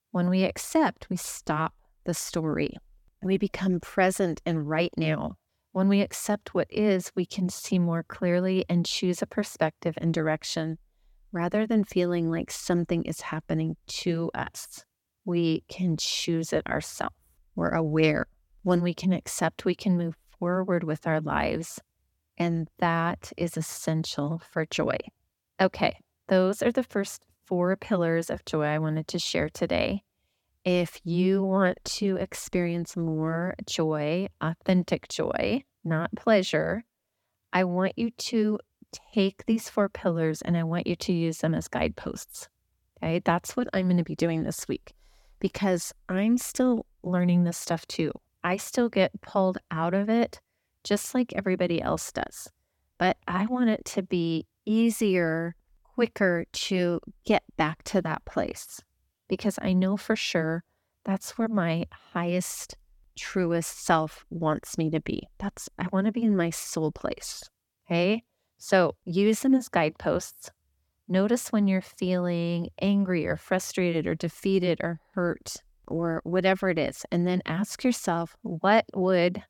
When we accept, we stop the story. We become present and right now. When we accept what is, we can see more clearly and choose a perspective and direction. Rather than feeling like something is happening to us, we can choose it ourselves. We're aware when we can accept, we can move forward with our lives. And that is essential for joy. Okay, those are the first four pillars of joy I wanted to share today. If you want to experience more joy, authentic joy, not pleasure, I want you to take these four pillars and I want you to use them as guideposts. Okay, that's what I'm going to be doing this week because i'm still learning this stuff too i still get pulled out of it just like everybody else does but i want it to be easier quicker to get back to that place because i know for sure that's where my highest truest self wants me to be that's i want to be in my soul place okay so use them as guideposts Notice when you're feeling angry or frustrated or defeated or hurt or whatever it is. And then ask yourself, what would